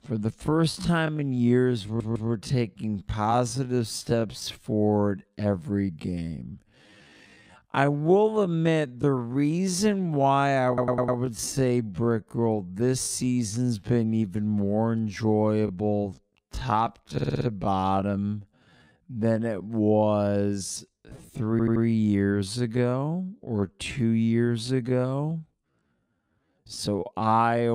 for the first time in years, we're taking positive steps forward every game. I will admit, the reason why I would say Brickroll this season's been even more enjoyable top to bottom than it was three years ago or two years ago. So,